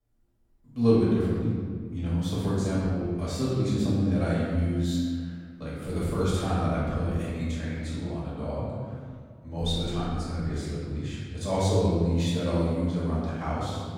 a little bit differently, you know. So for example, a slip leash is something that I use like for the first time that I put any training tool on a dog, most of the time it's going to be a slip leash. It's also a leash that I'll use around the house